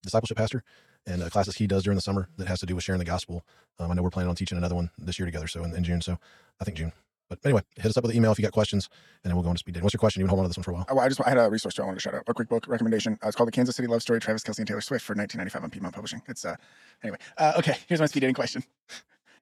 discipleship pastor and uh, classes he does during the summer that has to do with sharing the gospel um, I know we're planning on teaching another one this year together, so in, in June. So I think June. But anyway, hit us up with an email if you got questions, and then we'll go into speed dating. What's your question? You've been holding on to this one for a while. Uh, well, I just I had a resource too. I wanted to shout out a quick book recommendation. Uh, it's called The Kansas City Love Story: Travis Kelsey, and Taylor Swift for 1995 on Piedmont Publishing. It's uh, anyway. Uh, okay, here's my speed dating question.